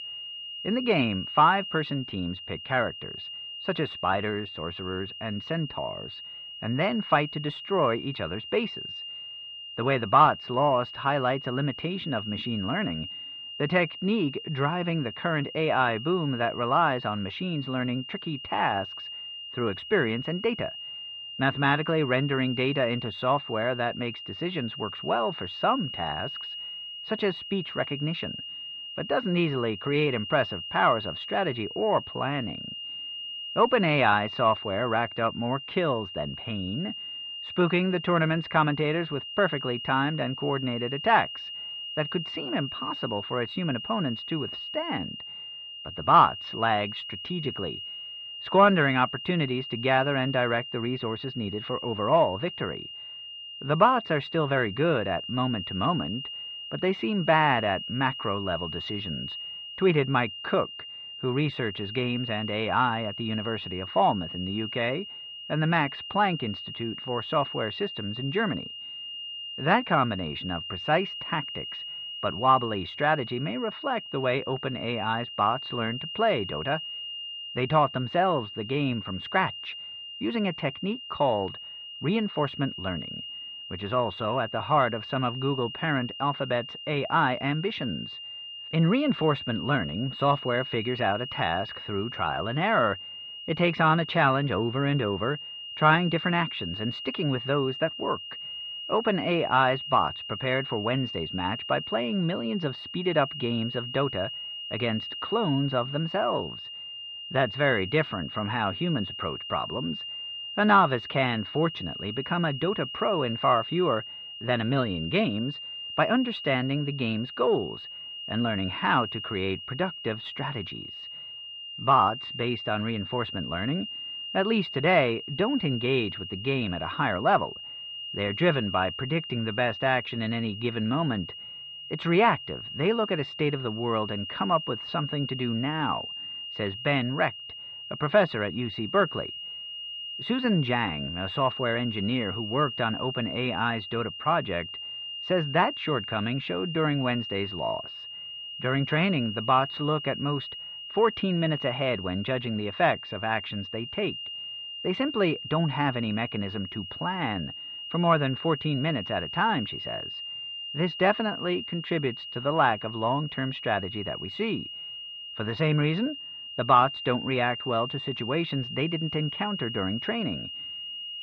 In the game, five-person teams pick characters, such as spiders, sorcerers, and centaurs, and then fight to destroy each other's bases. The way the bots lost highlights a limitation of machine learning, the technique driving the current AI boom that relies on machines learning tricky tasks through experience and data. Mathematically rendering data into software that makes decisions works well for some tasks, such as speech recognition, but doesn't easily create impressive powers of strategy or planning. OpenAI software racked up more kills than pain, spooking the tournament's commentators with perfectly timed and coordinated attacks that could seem impossible for its human opponents to withstand. But the bots lagged strategically. Squandering opportunities to gather and direct the resources needed for overall victory. The bots are still very good at moment to moment, but they seem bad at macro level decisions, tweeted Mike Cook, who researches games and AI at the University of Falmouth in the UK and the Max Planck Institute for Software Systems in Germany. That combination of precise tactics but wobbly strategy may reflect the way Open OpenAI's bots learn to play Dota. They taught themselves the game from scratch, using a technique called reinforcement learning, which is also at the heart of some of Google Parent Alphabet's AI ambitions. In reinforcement learning, software figures out a task through trial and error. It takes on a challenge over and over, trying different actions and sticking with those that work. Open AI's bots prepared for Wednesday's match by playing millions of speeded-up games of Dota against clones of themselves. That's very different from how humans approach problems. A novice can, fortunately, become a Dota Pro in far fewer than a million games by understanding the game's goals and learning how to create productive strategies. Bots based on reinforcement learning, at least today, don't engage with the game at a higher level. They're driven by predicting the best action in any given moment. It's reactive. They look at a state of the world and come up with something to do now. Says Ben Recht, a professor at UC Berkeley. Susan Jang, a software engineer who worked on OpenAI's Dota project, says that shortcoming showed during Wednesday's loss. During training, the bots look at most 14 minutes ahead when judging the effects of actions they take. They simply don't have any mechanism to plan for more than 14 minutes at a time, she says. This definitely contributes to the lack of long term strategy that we see. For the same reason, the bots don't react well to situations they didn't encounter during training.